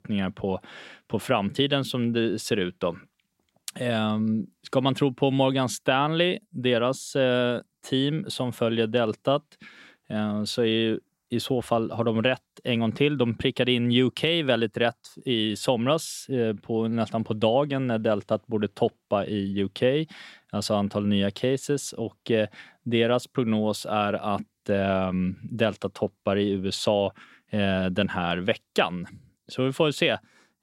på, på framtiden som det ser ut. Då. Ska man tro på Morgan Stanley, deras team som följer deltat, så är ju i så fall har de rätt en gång till. De prickade in UK väldigt rätt i somras, eh, på, nästan på dagen, när deltat borde toppa i UK, alltså antal nya cases och eh, deras prognos är att eh, Delta toppar i USA eh, den här veckan. Så vi får ju se.